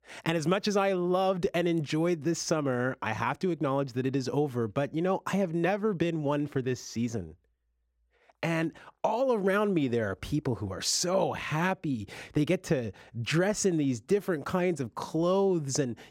and as much as i loved and enjoyed this summer i have to acknowledge that it is over but you know i have never been one for this season and all around me there are people who are so happy they get to dress in these different kinds of clothes and